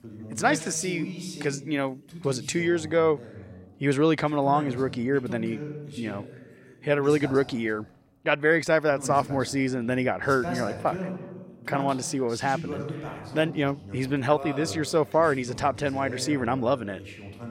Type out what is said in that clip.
it's nice to see because, you know, was it two years ago? He was really coming along his rookie year, but then he, you know, he had a really good rookie year. Got very excited for that sophomore season. And then he got hurt, and you're like, fuck. Kind of wanted to see what was happening. Then, you know, he's been healthy this year so far and he's a top ten wide receiver and I'm loving it.